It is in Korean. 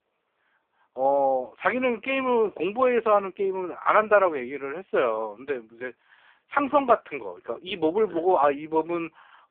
어~ 자기는 게임을 공부해서 하는 게임은 안 한다라고 얘기를 했어요 근데 이제 상성 같은 거 그니까 이 몹을 네. 보고 아~ 이 몹은